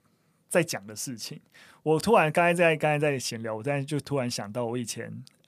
在讲的事情。我突然刚才在刚才在闲聊，我在就突然想到，我以前哦，